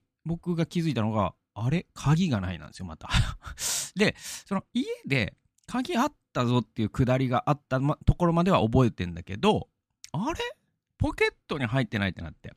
僕が気づいたのが、あれ鍵がないなんですよ、また。で、その家で鍵あったぞっていうくだりがあった、ま、ところまでは覚えてんだけど、あれポケットに入ってないってなって